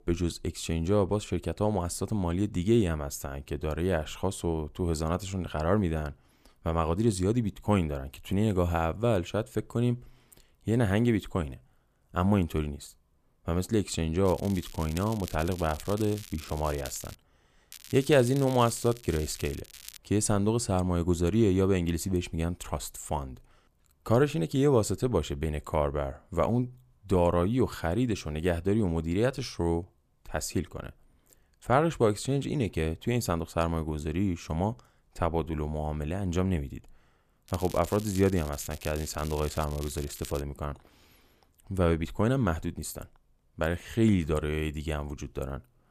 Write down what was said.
به جز اکسچنج ها باز شرکت ها و مؤسسات مالی دیگه هم هستن که دارای اشخاص و تو هزاناتشون قرار میدن و مقادیر زیادی بیت کوین دارن که توی نگاه اول شاید فکر کنیم یه نهنگ بیت کوینه اما اینطوری نیست و مثل اکسچنج ها اون بیت کوین ها متعلق به افراد بیشماری هستن یکی از این نوع مؤسسات گری اسکیله که یه صندوق سرمایه گذاریه یا به انگلیسی بهش میگن تراست فاند کارش اینه که یه واسطه باشه بین کاربر و اون دارایی و خریدش و نگهداری و مدیریتش رو تسهیل کنه فرقش با اکسچنج اینه که توی این صندوق سرمایه گذاری شما تبادل و معامله انجام نمیدید و خب افراد زیادی هم هستن که از این صندوق های سرمایه گذاری استفاده میکنن و به بیت کوین هم محدود نیستن برای خیلی های دیگه هم وجود دارن